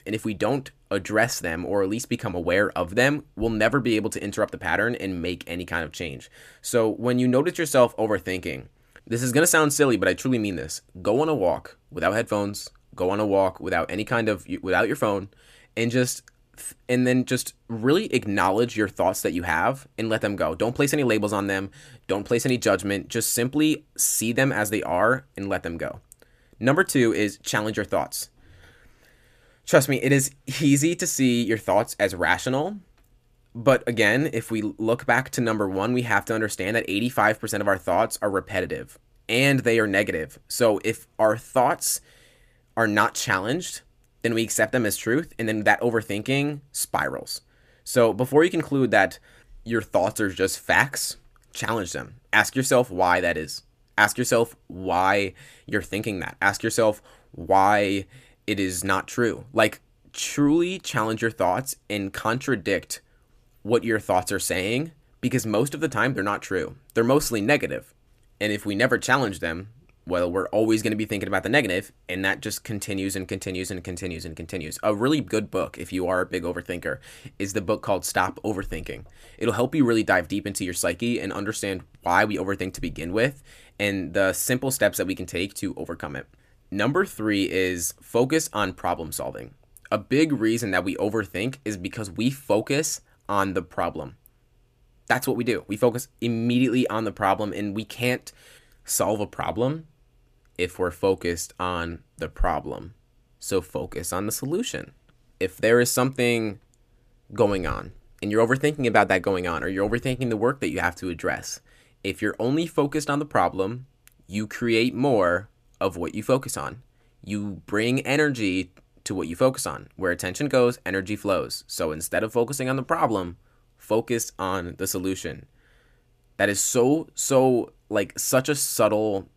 And if we don't address them or at least become aware of them, we'll never be able to interrupt the pattern and make any kind of change. So when you notice yourself overthinking, this is going to sound silly, but I truly mean this. Go on a walk without headphones, go on a walk without any kind of, without your phone, and just and then just really acknowledge your thoughts that you have and let them go. Don't place any labels on them. Don't place any judgment. Just simply see them as they are and let them go. Number two is challenge your thoughts. Trust me, it is easy to see your thoughts as rational. But again, if we look back to number one, we have to understand that 85% of our thoughts are repetitive and they are negative. So if our thoughts are not challenged, then we accept them as truth and then that overthinking spirals so before you conclude that your thoughts are just facts challenge them ask yourself why that is ask yourself why you're thinking that ask yourself why it is not true like truly challenge your thoughts and contradict what your thoughts are saying because most of the time they're not true they're mostly negative and if we never challenge them well, we're always gonna be thinking about the negative, and that just continues and continues and continues and continues. A really good book, if you are a big overthinker, is the book called Stop Overthinking. It'll help you really dive deep into your psyche and understand why we overthink to begin with and the simple steps that we can take to overcome it. Number three is focus on problem solving. A big reason that we overthink is because we focus on the problem. That's what we do, we focus immediately on the problem, and we can't solve a problem. If we're focused on the problem, so focus on the solution. If there is something going on and you're overthinking about that going on or you're overthinking the work that you have to address, if you're only focused on the problem, you create more of what you focus on. You bring energy to what you focus on. Where attention goes, energy flows. So instead of focusing on the problem, focus on the solution. That is so, so like such a subtle